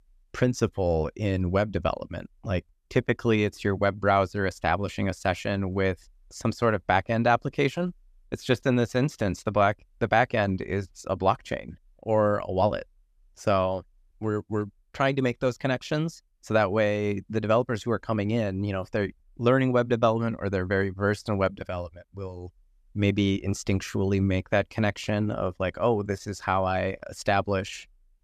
principle in web development like typically it's your web browser establishing a session with some sort of backend application it's just in this instance the black, the backend is a blockchain or a wallet so we're we're trying to make those connections so that way the developers who are coming in you know if they're learning web development or they're very versed in web development will maybe instinctually make that connection of like oh this is how i establish